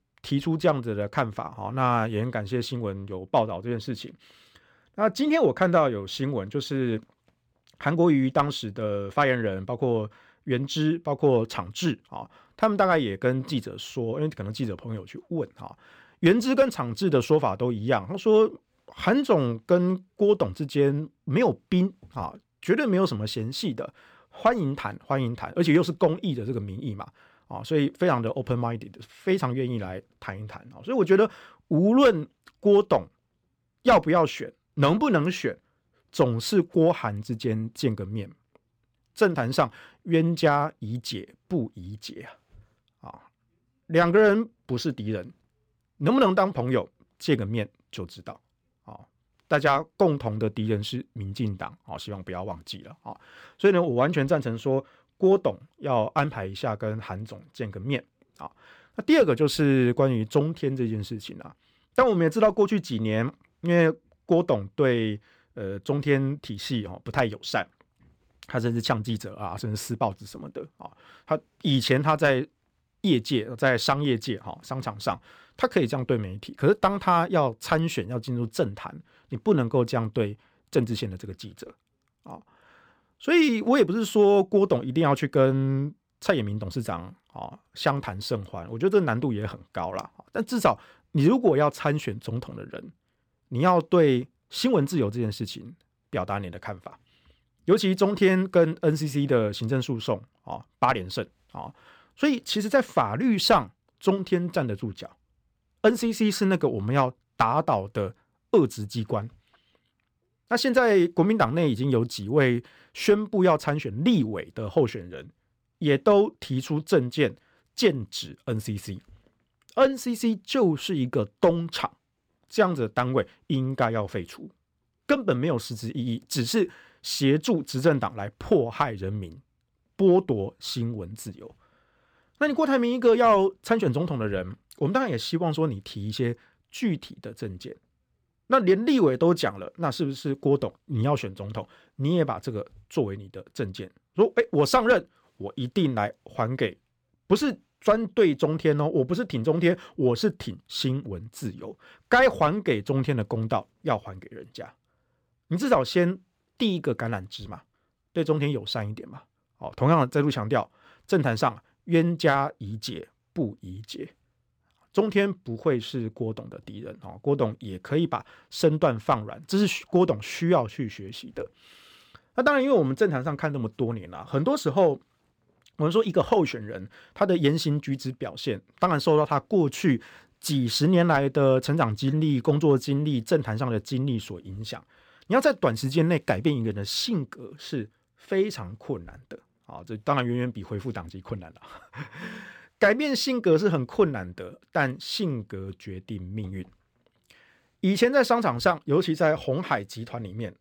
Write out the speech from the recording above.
提出这样子的看法哈，那也很感谢新闻有报道这件事情。那今天我看到有新闻，就是韩国瑜当时的发言人包括。原知包括厂智啊，他们大概也跟记者说，因为可能记者朋友去问哈，原知跟厂智的说法都一样。他说韩总跟郭董之间没有兵啊，绝对没有什么嫌隙的，欢迎谈，欢迎谈，而且又是公益的这个名义嘛，啊，所以非常的 open minded，非常愿意来谈一谈啊。所以我觉得无论郭董要不要选，能不能选，总是郭韩之间见个面。政坛上，冤家宜解不宜结啊！两个人不是敌人，能不能当朋友，见个面就知道啊。大家共同的敌人是民进党啊，希望不要忘记了啊。所以呢，我完全赞成说，郭董要安排一下跟韩总见个面啊。那第二个就是关于中天这件事情啊，但我们也知道，过去几年，因为郭董对呃中天体系哦不太友善。他甚至呛记者啊，甚至撕报纸什么的啊、哦。他以前他在业界，在商业界哈、哦、商场上，他可以这样对媒体。可是当他要参选，要进入政坛，你不能够这样对政治线的这个记者啊、哦。所以我也不是说郭董一定要去跟蔡衍明董事长啊、哦、相谈甚欢，我觉得这难度也很高了。但至少你如果要参选总统的人，你要对新闻自由这件事情表达你的看法。尤其中天跟 NCC 的行政诉讼啊，八连胜啊、哦，所以其实，在法律上，中天站得住脚，NCC 是那个我们要打倒的遏制机关。那现在国民党内已经有几位宣布要参选立委的候选人，也都提出政见，建指 NCC，NCC NCC 就是一个东厂，这样子的单位应该要废除，根本没有实质意义，只是。协助执政党来迫害人民，剥夺新闻自由。那你郭台铭一个要参选总统的人，我们当然也希望说你提一些具体的证件。那连立委都讲了，那是不是郭董你要选总统，你也把这个作为你的证件？说，哎、欸，我上任，我一定来还给，不是专对中天哦，我不是挺中天，我是挺新闻自由。该还给中天的公道，要还给人家。你至少先。第一个橄榄枝嘛，对中天友善一点嘛。好，同样再度强调，政坛上冤家宜解不宜结，中天不会是郭董的敌人哦。郭董也可以把身段放软，这是郭董需要去学习的。那当然，因为我们政坛上看那么多年了、啊，很多时候我们说一个候选人，他的言行举止表现，当然受到他过去几十年来的成长经历、工作经历、政坛上的经历所影响。你要在短时间内改变一个人的性格是非常困难的啊、哦！这当然远远比回复党籍困难了、啊。改变性格是很困难的，但性格决定命运。以前在商场上，尤其在红海集团里面